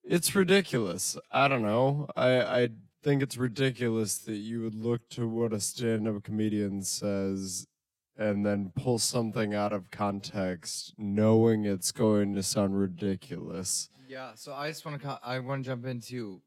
it's ridiculous i don't know i i think it's ridiculous that you would look to what a stand up comedian says and then pull something out of context, knowing it's going to sound ridiculous. Yeah, so I just want to—I co- want to jump into.